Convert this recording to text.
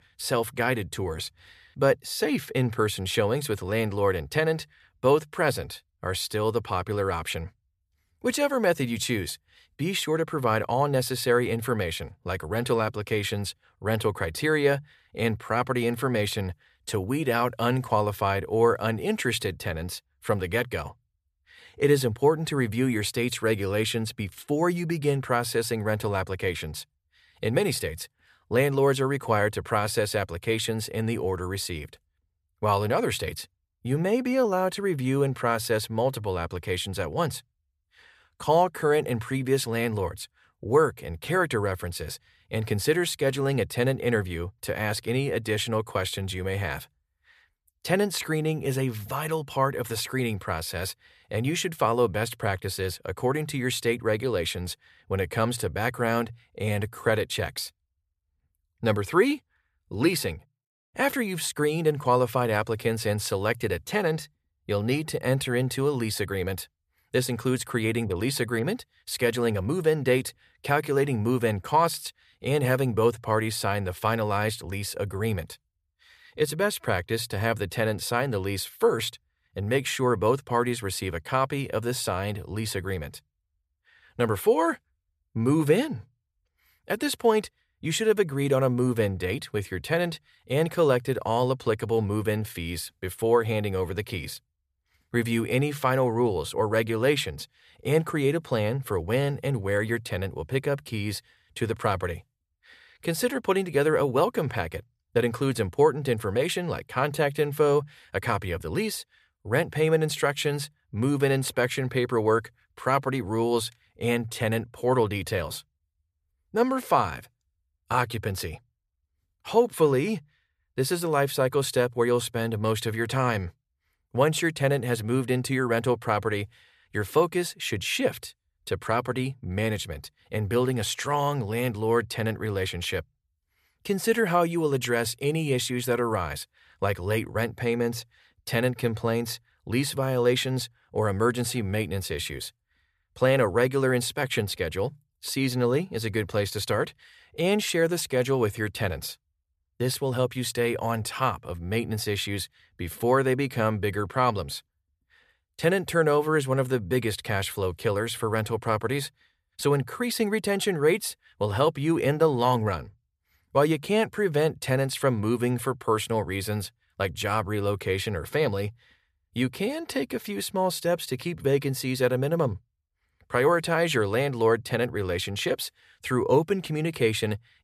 self guided tours, but safe in person showings with landlord and tenant, both present, are still the popular option. Whichever method you choose, be sure to provide all necessary information like rental applications, rental criteria, and property information to weed out unqualified or uninterested tenants from the get go. It is important to review your state's regulations before you begin processing rental applications. In many states, landlords are required to process applications in the order received, while in other states, you may be allowed to review and process multiple applications at once. Call current and previous landlords, work and character references, and consider scheduling a tenant interview to ask any additional questions you may have. Tenant screening is a vital part of the screening process, and you should follow best practices according to your state regulations when it comes to background and credit checks. Number three, leasing. After you've screened and qualified applicants and selected a tenant, you'll need to enter into a lease agreement. This includes creating the lease agreement, scheduling a move in date, calculating move in costs, and having both parties sign the finalized lease agreement. It's best practice to have the tenant sign the lease first and make sure both parties receive a copy of the signed lease agreement. Number four, move in. At this point, you should have agreed on a move in date with your tenant and collected all applicable move in fees before handing over the keys. Review any final rules or regulations and create a plan for when and where your tenant will pick up keys to the property. Consider putting together a welcome packet that includes important information like contact info, a copy of the lease, rent payment instructions, move-in inspection paperwork, property rules, and tenant portal details. Number five, occupancy. Hopefully, this is a lifecycle step where you'll spend most of your time. Once your tenant has moved into your rental property, your focus should shift to property management and building a strong landlord tenant relationship. Consider how you will address any issues that arise, like late rent payments, tenant complaints, lease violations, or emergency maintenance issues. Plan a regular inspection schedule seasonally is a good place to start and share the schedule with your tenants. This will help you stay on top of maintenance issues before they become bigger problems. Tenant turnover is one of the biggest cash flow killers for rental properties, so increasing retention rates will help you in the long run. While you can't prevent tenants from moving for personal reasons, like job relocation or family, you can take a few small steps to keep vacancies at a minimum. Prioritize your landlord tenant relationships through open communication